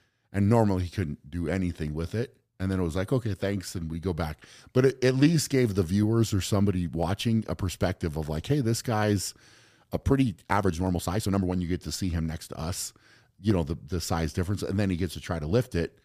and normally he couldn't do anything with it and then it was like okay thanks and we go back but it at least gave the viewers or somebody watching a perspective of like hey this guy's a pretty average normal size. So, number one, you get to see him next to us, you know, the, the size difference. And then he gets to try to lift it.